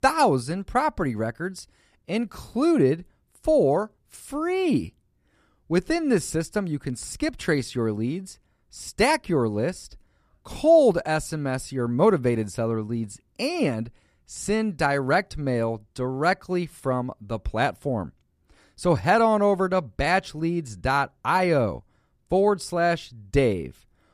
property records. Included for free. Within this system, you can skip trace your leads, stack your list, cold SMS your motivated seller leads, and send direct mail directly from the platform. So head on over to batchleads.io forward slash Dave